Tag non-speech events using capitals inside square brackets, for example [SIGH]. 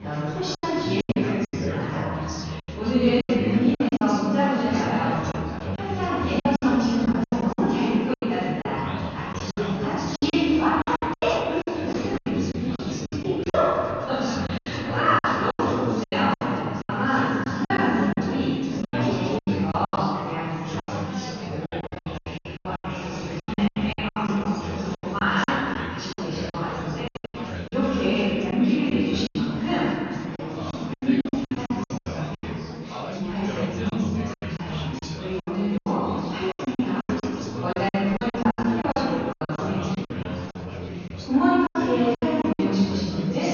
소심한 GMPR입니다. 오늘은 용기 내서 문자 보내봐요. 항상 에너지 넘치는 방송 너무 잘 듣고 있답니다. 아침은 항상 GMP와 함께 웃음, 웃음, 느낌표, 느낌표, 느낌표! [LAUGHS] 와! 너무 기쁜데요. 아마 정말 많은 분들이 2842님처럼 그냥 애청하시고, 에휴, 뭘 메시지를 보내 아우, 영숙스럽구만. 하시고 계실 것 같은데, 이렇게 용기를 내주신 만큼, 어때요? 기쁨이 배가 되지 않습니까? 2842님, 감사해요. 우리 오늘도 화이팅 해요. 월간 굿모닝팝 3개월 구독권 보내드릴게요. 굿모닝팝스에 사연 보내고 싶으신 분들은